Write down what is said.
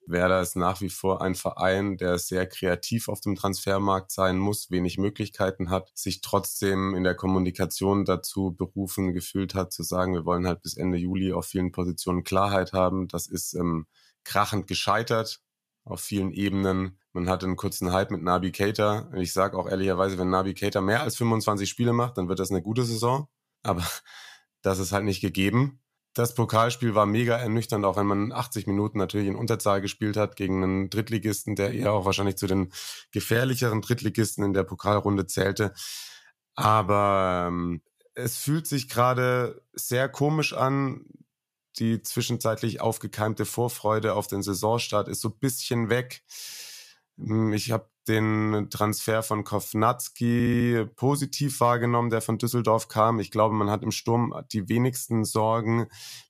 Werder ist nach wie vor ein Verein, der sehr kreativ auf dem Transfermarkt sein muss. Wenig Möglichkeiten hat, sich trotzdem in der Kommunikation dazu berufen gefühlt hat, zu sagen, wir wollen halt bis Ende Juli auf vielen Positionen Klarheit haben. Das ist um, krachend gescheitert auf vielen Ebenen. Man hat einen kurzen Hype mit Nabi Kater. Ich sage auch ehrlicherweise, wenn Nabi Kater mehr als 25 Spiele macht, dann wird das eine gute Saison. Aber das ist halt nicht gegeben. Das Pokalspiel war mega ernüchternd, auch wenn man 80 Minuten natürlich in Unterzahl gespielt hat gegen einen Drittligisten, der eher auch wahrscheinlich zu den gefährlicheren Drittligisten in der Pokalrunde zählte. Aber es fühlt sich gerade sehr komisch an. Die zwischenzeitlich aufgekeimte Vorfreude auf den Saisonstart ist so ein bisschen weg. Ich habe den Transfer von Kownatski positiv wahrgenommen, der von Düsseldorf kam. Ich glaube, man hat im Sturm die wenigsten Sorgen.